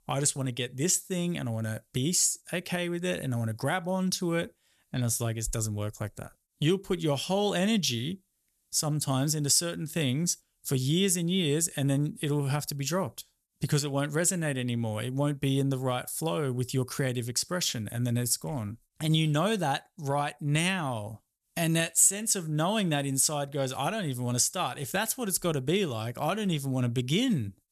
I just want to get this thing and I want to be okay with it and I want to grab onto it and it's like it doesn't work like that you'll put your whole energy sometimes into certain things for years and years and then it'll have to be dropped because it won't resonate anymore it won't be in the right flow with your creative expression and then it's gone and you know that right now and that sense of knowing that inside goes i don't even want to start if that's what it's got to be like i don't even want to begin